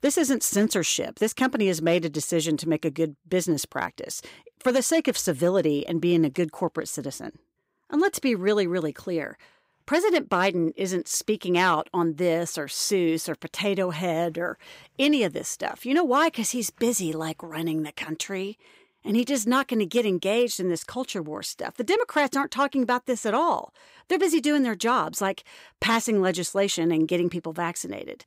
This isn't censorship. This company has made a decision to make a good business practice for the sake of civility and being a good corporate citizen. And let's be really, really clear president biden isn't speaking out on this or seuss or potato head or any of this stuff you know why because he's busy like running the country and he's just not going to get engaged in this culture war stuff the democrats aren't talking about this at all they're busy doing their jobs like passing legislation and getting people vaccinated